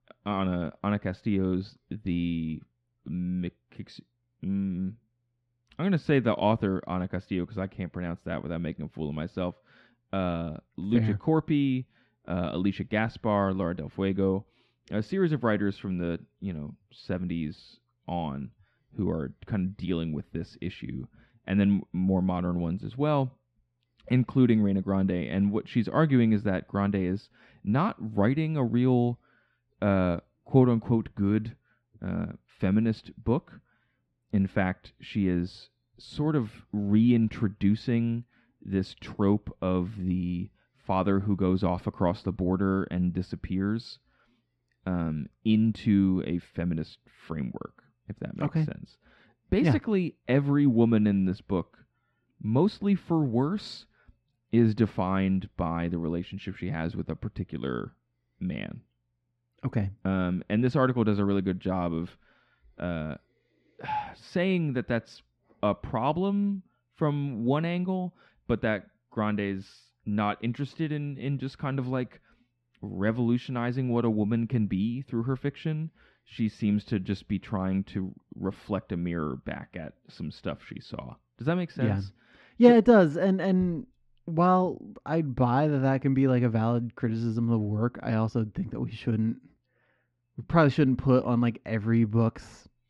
on Ana, Ana Castillo's the um, I'm going to say the author Ana Castillo because I can't pronounce that without making a fool of myself. Uh, Lucha Corpi, uh, Alicia Gaspar, Laura Del Fuego a series of writers from the, you know, 70s on who are kind of dealing with this issue and then more modern ones as well including Reina Grande and what she's arguing is that Grande is not writing a real uh quote unquote good uh, feminist book in fact she is sort of reintroducing this trope of the father who goes off across the border and disappears um into a feminist framework if that makes okay. sense basically yeah. every woman in this book mostly for worse is defined by the relationship she has with a particular man okay um and this article does a really good job of uh saying that that's a problem from one angle but that grande not interested in in just kind of like revolutionizing what a woman can be through her fiction she seems to just be trying to reflect a mirror back at some stuff she saw does that make sense yeah. yeah it does and and while i'd buy that that can be like a valid criticism of the work i also think that we shouldn't we probably shouldn't put on like every book's